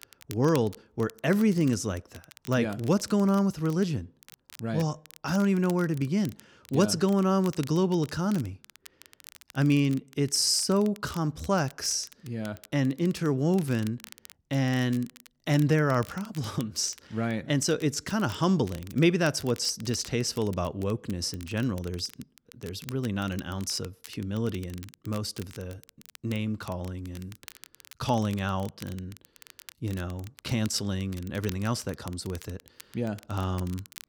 world where everything is like that like yeah. what's going on with religion right well i don't even know where to begin yeah. what's going on with the global economy i mean it's so complex yeah. and interwoven and and there are problems, right? And so it's kind of humbling. Maybe that's what's distasteful about wokeness in general. There's, there's really not an ounce of humility in most of the name calling and calling out and you know canceling and everything else that comes with it. Yeah. Um,